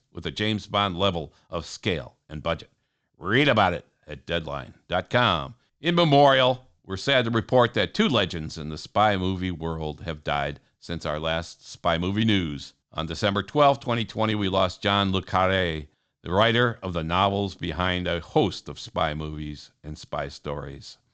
with a James Bond level of scale and budget. Read about it at Deadline.com. In memorial, we're sad to report that two legends in the spy movie world have died since our last spy movie news. On December 12, 2020, we lost John Le Carre, the writer of the novels behind a host of spy movies and spy stories.